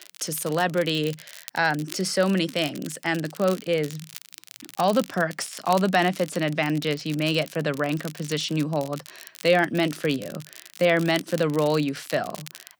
to celebrity um, to so many things and the quote is all the perks all the benefits and advantages you may get for the rank or position you hold they aren't meant for you they are meant for the role you fill